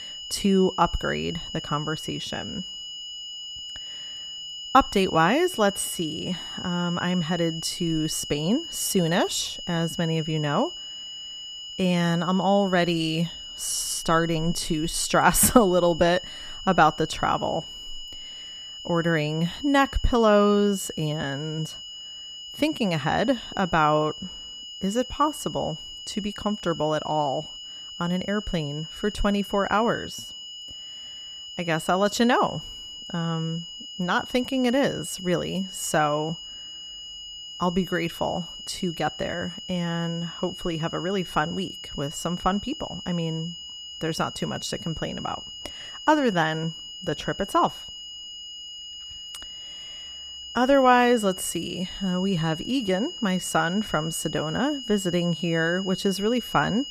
to upgrade the conversation update-wise let's see um, i'm headed to spain soonish as many of you know and i'm already starting to stress a little bit about the travel ordering neck pillows and thinking ahead about is it possible to be comfortable at all on an airplane for 24 hours i guess i'll let you know um, not thinking it is really, so I'll be grateful to get there and hopefully have a really fun week with some fun people. I mean, there's not too much to complain about other than the trip itself. Otherwise, let's see, uh, we have Egan, my son from Sedona, visiting here, which is really fun